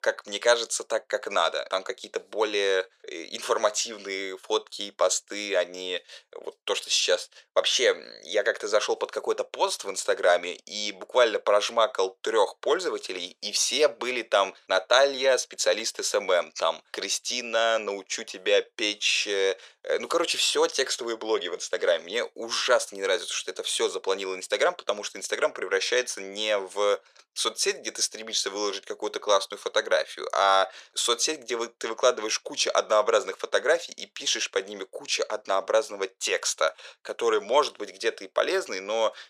как мне кажется, так как надо. Там какие-то более информативные фотки и посты, они а вот то, что сейчас вообще, я как-то зашел под какой-то пост в Инстаграме и буквально прожмакал трех пользователей, и все были там Наталья, специалисты СММ, там Кристина, научу тебя печь. Ну, короче, все текстовые блоги в Инстаграме. Мне ужасно не нравится, что это все запланировало Инстаграм, потому что Инстаграм превращается не в соцсеть, где ты стремишься выложить какую-то классную фотографию, а соцсеть, где ты выкладываешь кучу однообразных фотографий и пишешь под ними кучу однообразного текста, который может быть где-то и полезный, но